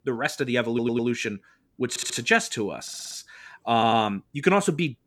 the rest of the evolution would suggest to us um, you can also be